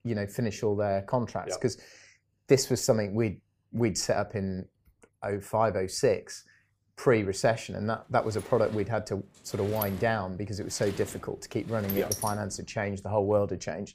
you know finish all their contracts because yeah. this was something we'd we'd set up in oh five oh six pre recession and that, that was a product we'd had to sort of wind down because it was so difficult to keep running it. Yeah. The finance had changed, the whole world had